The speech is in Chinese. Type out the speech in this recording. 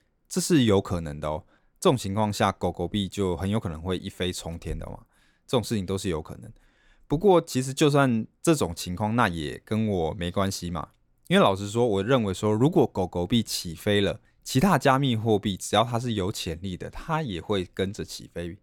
？”这是有可能的哦。这种情况下，狗狗币就很有可能会一飞冲天的嘛。这种事情都是有可能。不过其实就算这种情况，那也跟我没关系嘛。因为老实说，我认为说，如果狗狗币起飞了，其他加密货币只要它是有潜力的，它也会跟着起飞